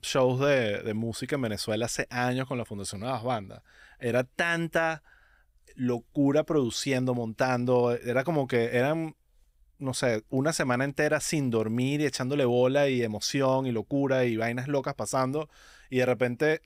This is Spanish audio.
shows de, de música en Venezuela hace años con la fundación de las bandas, era tanta locura produciendo, montando, era como que eran... No sé, una semana entera sin dormir y echándole bola y emoción y locura y vainas locas pasando. Y de repente